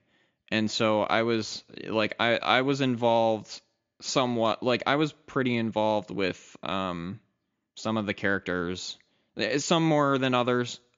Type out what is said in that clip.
and so I was like I, I was involved somewhat like I was pretty involved with um some of the characters some more than others